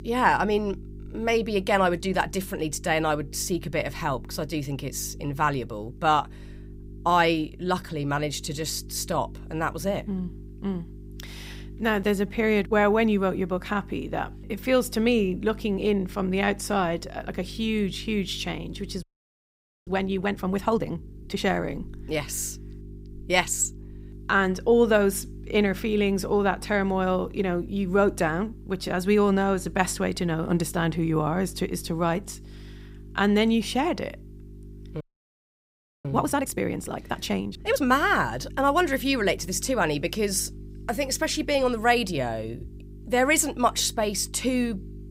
yeah, I mean, maybe again I would do that differently today and I would seek a bit of help because I do think it's invaluable. But I luckily managed to just stop and that was it. Mm. Mm. Now there's a period where when you wrote your book happy, that it feels to me looking in from the outside like a huge, huge change, which is when you went from withholding to sharing yes, yes, and all those inner feelings, all that turmoil you know you wrote down, which as we all know is the best way to know understand who you are is to is to write, and then you shared it. Mm. What was that experience like, that change? It was mad, and I wonder if you relate to this too, Annie, because. I think especially being on the radio there isn't much space to